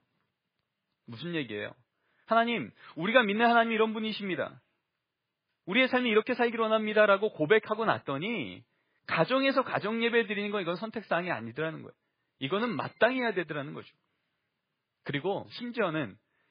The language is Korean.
무슨 얘기예요? 하나님 우리가 믿는 하나님 이런 분이십니다. 우리의 삶이 이렇게 살기를 원합니다라고 고백하고 났더니 가정에서 가정 예배 드리는 건 이건 선택사항이 아니더라는 거예요. 이거는 마땅해야 되더라는 거죠. 그리고 심지어는